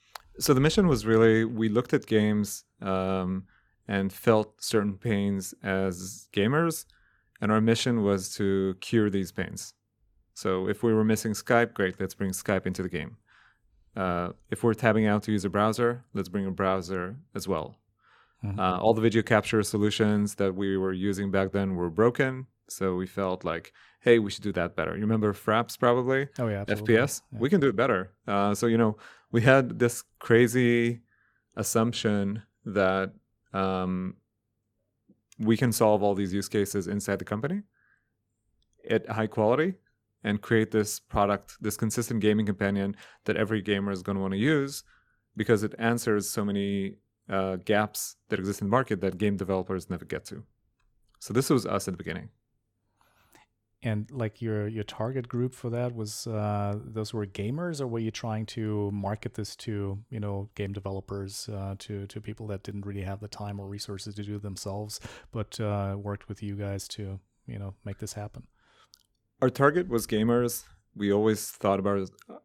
So, the mission was really we looked at games um, and felt certain pains as gamers. And our mission was to cure these pains. So, if we were missing Skype, great, let's bring Skype into the game. Uh, if we're tabbing out to use a browser, let's bring a browser as well. Mm-hmm. Uh, all the video capture solutions that we were using back then were broken. So, we felt like, hey, we should do that better. You remember Fraps, probably? Oh, yeah. Absolutely. FPS? Yeah. We can do it better. Uh, so, you know, we had this crazy assumption that um, we can solve all these use cases inside the company at high quality and create this product, this consistent gaming companion that every gamer is going to want to use because it answers so many uh, gaps that exist in the market that game developers never get to. So, this was us at the beginning. And like your, your target group for that was uh, those were gamers or were you trying to market this to you know game developers uh, to to people that didn't really have the time or resources to do themselves but uh, worked with you guys to you know make this happen? Our target was gamers. We always thought about